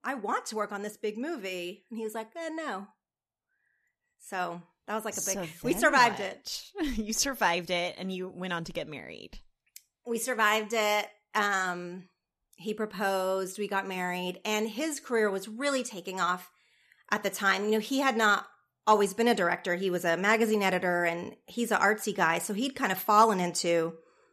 I want to work on this big movie. And he was like, eh, no. So that was like a big, so we survived much. it. You survived it and you went on to get married. We survived it. Um, he proposed, we got married and his career was really taking off at the time. You know, he had not always been a director. He was a magazine editor and he's an artsy guy. So he'd kind of fallen into.